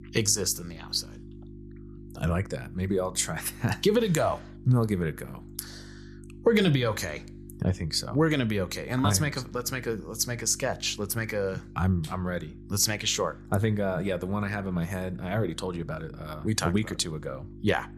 exist in the outside i like that maybe i'll try that give it a go and i'll give it a go we're gonna be okay i think so we're gonna be okay and let's make a let's, make a let's make a let's make a sketch let's make a i'm I'm I'm ready let's make a short i think uh yeah the one i have in my head i already told you about it uh, we talked a week or two it. ago yeah